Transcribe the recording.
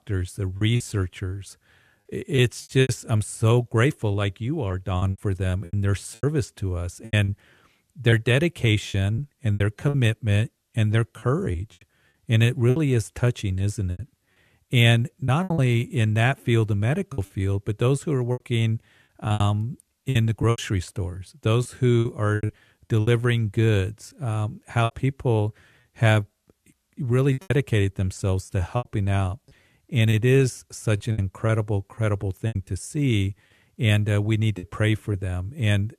the researchers. It's just, I'm so grateful, like you are, Don, for them and their service to us and their dedication and their commitment and their courage. And it really is touching, isn't it? And not only in that field, the medical field, but those who are working um, in the grocery stores, those who are delivering goods, um, how people have really dedicated themselves to helping out. And it is such an incredible, credible thing to see. And uh, we need to pray for them. And,